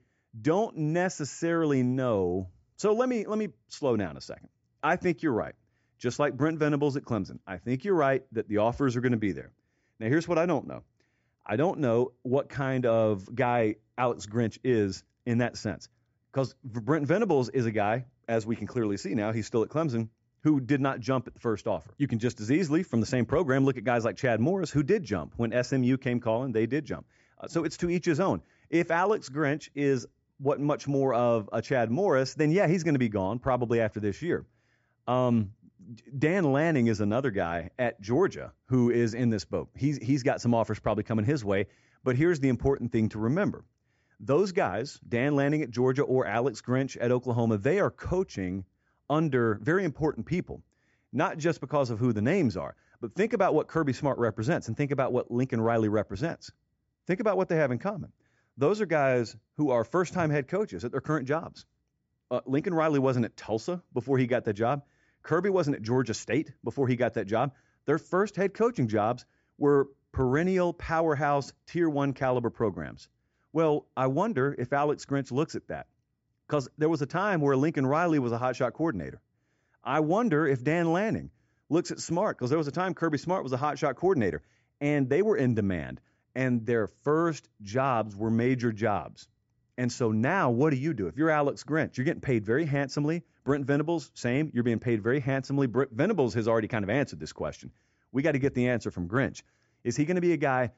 don't necessarily know. So let me let me slow down a second. I think you're right. Just like Brent Venables at Clemson. I think you're right that the offers are going to be there. Now here's what I don't know. I don't know what kind of guy Alex Grinch is in that sense. Because Brent Venables is a guy, as we can clearly see now, he's still at Clemson, who did not jump at the first offer. You can just as easily, from the same program, look at guys like Chad Morris, who did jump. When SMU came calling, they did jump. Uh, so it's to each his own. If Alex Grinch is what much more of a Chad Morris, then yeah, he's going to be gone probably after this year. Um, Dan Lanning is another guy at Georgia who is in this boat. He's, he's got some offers probably coming his way. But here's the important thing to remember. Those guys, Dan Landing at Georgia or Alex Grinch at Oklahoma, they are coaching under very important people, not just because of who the names are, but think about what Kirby Smart represents and think about what Lincoln Riley represents. Think about what they have in common. Those are guys who are first time head coaches at their current jobs. Uh, Lincoln Riley wasn't at Tulsa before he got that job, Kirby wasn't at Georgia State before he got that job. Their first head coaching jobs were perennial powerhouse tier one caliber programs. Well, I wonder if Alex Grinch looks at that. Because there was a time where Lincoln Riley was a hotshot coordinator. I wonder if Dan Lanning looks at Smart. Because there was a time Kirby Smart was a hotshot coordinator. And they were in demand. And their first jobs were major jobs. And so now, what do you do? If you're Alex Grinch, you're getting paid very handsomely. Brent Venables, same. You're being paid very handsomely. Brent Venables has already kind of answered this question. We got to get the answer from Grinch. Is he going to be a guy